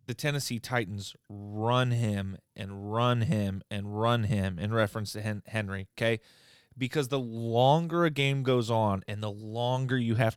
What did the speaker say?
the Tennessee Titans run him and run him and run him in reference to Henry. Okay because the longer a game goes on and the longer you have